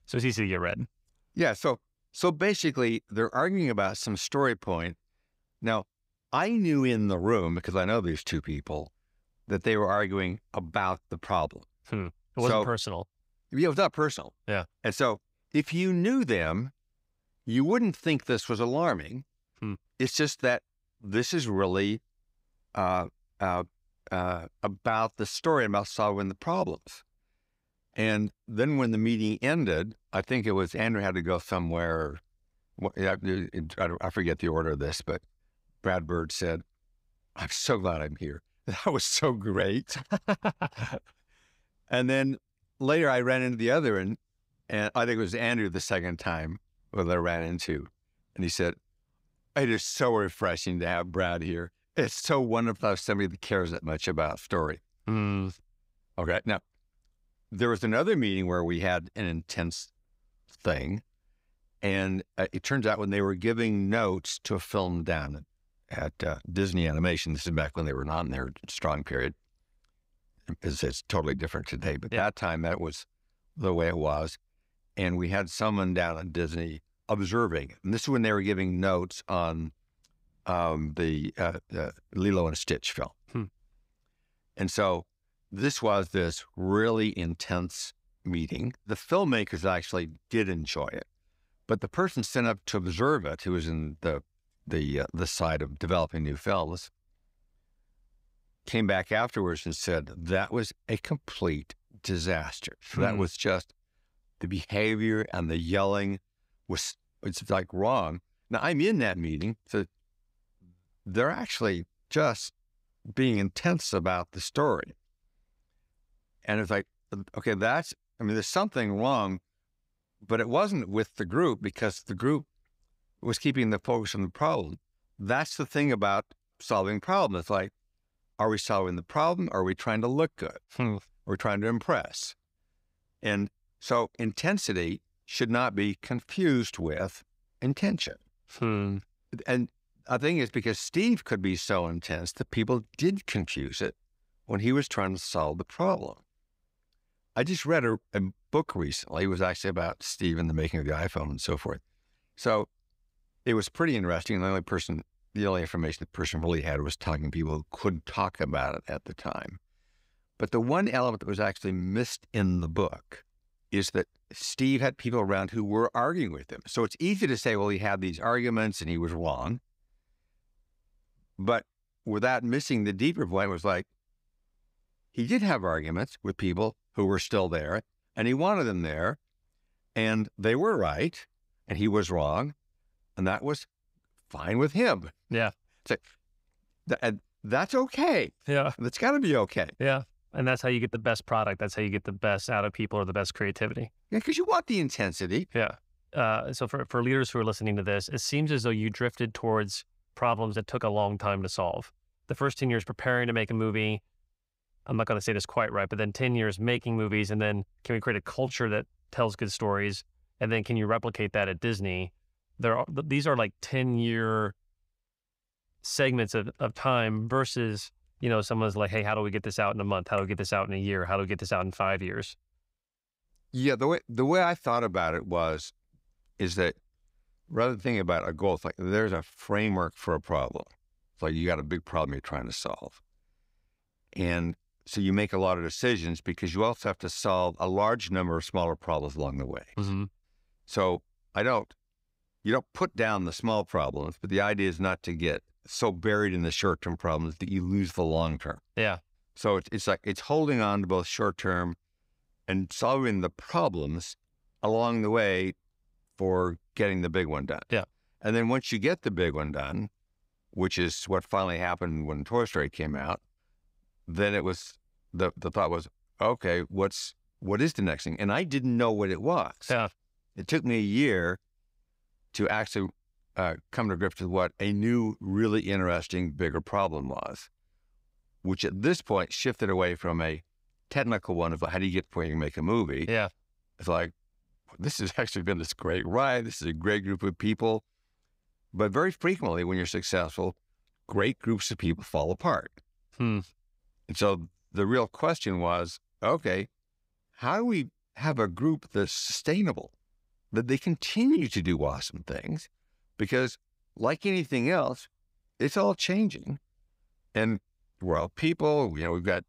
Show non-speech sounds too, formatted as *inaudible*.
so it's easy to get red. Yeah. So, so basically, they're arguing about some story point. Now, I knew in the room because I know these two people that they were arguing about the problem. Hmm. It wasn't so, personal. Yeah, it was not personal. Yeah. And so, if you knew them, you wouldn't think this was alarming. Hmm. It's just that this is really. Uh, uh, uh, about the story about solving the problems, and then when the meeting ended, I think it was Andrew had to go somewhere. I forget the order of this, but Brad Bird said, "I'm so glad I'm here. That was so great." *laughs* *laughs* and then later, I ran into the other, and and I think it was Andrew the second time that I ran into, and he said, "It is so refreshing to have Brad here." It's so wonderful how somebody that cares that much about story. Mm. Okay. Now, there was another meeting where we had an intense thing. And uh, it turns out when they were giving notes to a film down at uh, Disney Animation, this is back when they were not in their strong period. It's, it's totally different today. But yeah. that time that was the way it was. And we had someone down at Disney observing. And this is when they were giving notes on. Um, the uh, uh, Lilo and a Stitch film, hmm. and so this was this really intense meeting. The filmmakers actually did enjoy it, but the person sent up to observe it, who was in the the uh, the side of developing new films, came back afterwards and said that was a complete disaster. So hmm. That was just the behavior and the yelling was it's like wrong. Now I'm in that meeting so. They're actually just being intense about the story, and it's like, okay, that's—I mean, there's something wrong, but it wasn't with the group because the group was keeping the focus on the problem. That's the thing about solving problems: it's like, are we solving the problem? Or are we trying to look good? Hmm. We're trying to impress, and so intensity should not be confused with intention, hmm. and. The thing is, because Steve could be so intense that people did confuse it when he was trying to solve the problem. I just read a, a book recently. It was actually about Steve and the making of the iPhone and so forth. So it was pretty interesting. The only, person, the only information the person really had was talking to people who couldn't talk about it at the time. But the one element that was actually missed in the book is that Steve had people around who were arguing with him. So it's easy to say, well, he had these arguments and he was wrong. But without missing the deeper point, it was like he did have arguments with people who were still there, and he wanted them there, and they were right, and he was wrong, and that was fine with him. Yeah, so, th- and that's okay. Yeah, that's got to be okay. Yeah, and that's how you get the best product. That's how you get the best out of people or the best creativity. Yeah, because you want the intensity. Yeah. Uh, so for for leaders who are listening to this, it seems as though you drifted towards problems that took a long time to solve the first 10 years preparing to make a movie I'm not gonna say this quite right but then ten years making movies and then can we create a culture that tells good stories and then can you replicate that at Disney there are these are like 10 year segments of, of time versus you know someone's like hey how do we get this out in a month how do we get this out in a year how do we get this out in five years yeah the way the way I thought about it was is that Rather than thinking about a goal, it's like there's a framework for a problem. It's like you got a big problem you're trying to solve. And so you make a lot of decisions because you also have to solve a large number of smaller problems along the way. Mm-hmm. So I don't, you don't put down the small problems, but the idea is not to get so buried in the short term problems that you lose the long term. Yeah. So it's, it's like it's holding on to both short term and solving the problems along the way for getting the big one done. Yeah. And then once you get the big one done, which is what finally happened when Toy Story came out, then it was the the thought was, okay, what's what is the next thing? And I didn't know what it was. Yeah. It took me a year to actually uh, come to grips with what a new really interesting bigger problem was, which at this point shifted away from a technical one of how do you get to where you can make a movie? Yeah. It's like this has actually been this great ride. This is a great group of people. But very frequently, when you're successful, great groups of people fall apart. Hmm. And so the real question was okay, how do we have a group that's sustainable, that they continue to do awesome things? Because, like anything else, it's all changing. And we're all people. You know, we've got,